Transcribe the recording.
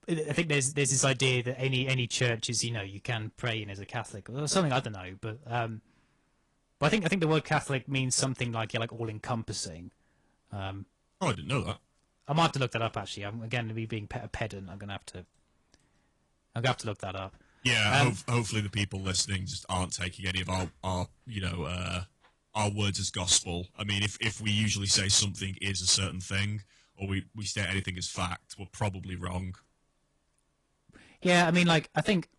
I think there's there's this idea that any any church is you know you can pray in as a Catholic or something. I don't know, but um, but I think I think the word Catholic means something like you're like all encompassing. um Oh, I didn't know that. I might have to look that up actually. I'm again to be being a ped- pedant. I'm gonna have to. I'll have to look that up yeah um, ho- hopefully the people listening just aren't taking any of our, our you know uh our words as gospel i mean if if we usually say something is a certain thing or we we state anything as fact we're probably wrong yeah i mean like i think